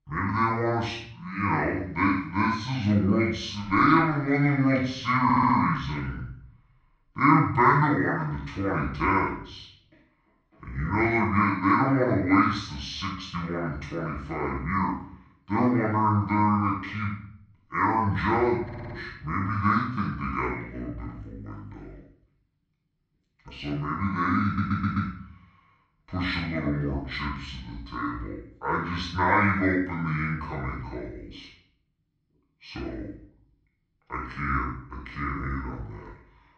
Maybe they want to, you know, they, this is a world they haven't won the World Series and they haven't been to one in the 2010s. And you know they're getting, they don't want to waste a 61 and 25 year. They're wondering if they're going to keep Aaron Judge. Maybe they think they got a little bit of a window. So maybe they push a little more chips to the table. I just now you've opened the incoming calls. So I can't I can't hate on that.